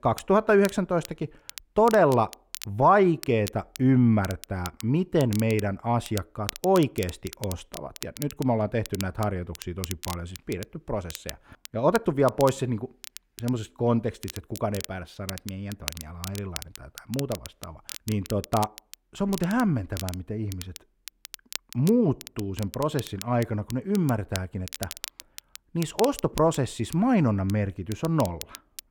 2019kin todella vaikeaa ymmärtää, miten meidän asiakkaat oikeasti ostavat. Ja nyt kun me ollaan tehty näitä harjoituksia tosi paljon, siis piirretty prosesseja, ja otettu vielä pois se, niin semmoisesta kontekstista, että kukaan ei päädä sanoa, että meidän iän toimiala on erilainen tai jotain muuta vastaavaa, niin tota, se on muuten hämmentävää, miten ihmiset muuttuu sen prosessin aikana, kun ne ymmärtääkin, että niissä ostoprosessissa mainonnan merkitys on nolla.